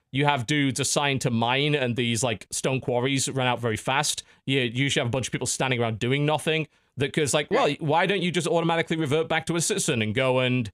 you have dudes assigned to mine, and these like stone quarries run out very fast, you usually have a bunch of people standing around doing nothing. That goes like, yeah. well, why don't you just automatically revert back to a citizen and go and